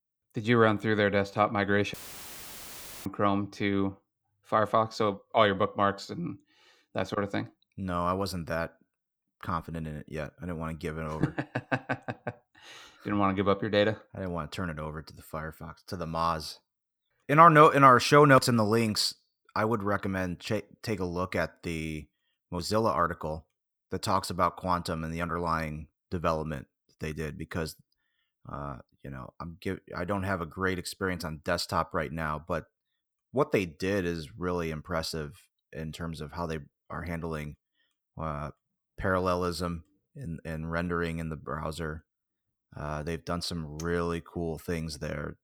Did you run through their desktop migration from Chrome to Firefox? So all your bookmarks and that sort of thing? No, I wasn't that confident in it yet i didn't want to give it over you didn't want to give up your data i didn't want to turn it over to the firefox to the moz in our note in our show notes in the links i would recommend ch- take a look at the mozilla article that talks about quantum and the underlying development that they did because uh, you know i'm give, i don't have a great experience on desktop right now but what they did is really impressive in terms of how they are handling uh, parallelism in in rendering in the browser uh they've done some really cool things there